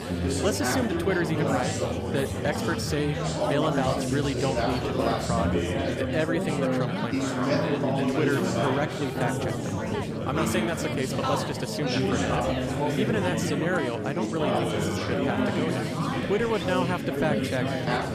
let's assume that twitter is even right that experts say mail-in ballots really don't lead to voter fraud and that everything that trump claimed was wrong and twitter correctly fact-checked them i'm not saying that's the case but let's just assume that for a minute even in that scenario i don't really think this is a good path to go down twitter would now have to fact-check